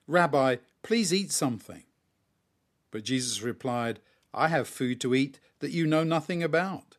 Rabbi, please eat something. But Jesus replied, I have food to eat that you know nothing about.